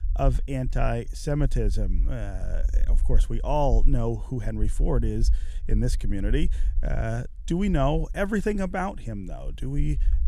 Of anti Semitism. Uh, of course, we all know who Henry Ford is in this community. Uh, do we know everything about him, though? Do we